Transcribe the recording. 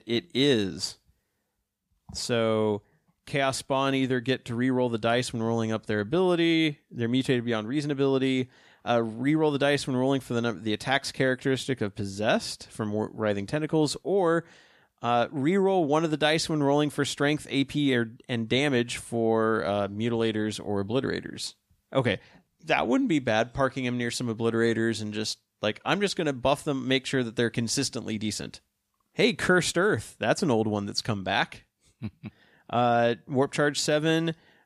it is. So, chaos spawn either get to re-roll the dice when rolling up their ability; they're mutated beyond reasonability. Uh, re-roll the dice when rolling for the num- the attacks characteristic of possessed from writhing tentacles, or uh, re-roll one of the dice when rolling for strength, AP, or- and damage for uh, mutilators or obliterators. Okay. That wouldn't be bad. Parking them near some obliterators and just like I'm just going to buff them, make sure that they're consistently decent. Hey, cursed Earth, that's an old one that's come back. uh, warp charge seven.